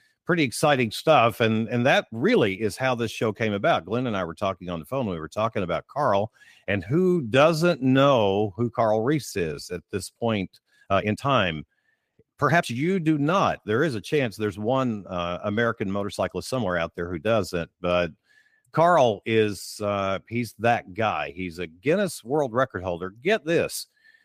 pretty exciting stuff and and that really is how this show came about glenn and i were talking on the phone we were talking about carl and who doesn't know who carl reese is at this point uh, in time perhaps you do not there is a chance there's one uh, american motorcyclist somewhere out there who doesn't but carl is uh he's that guy he's a guinness world record holder get this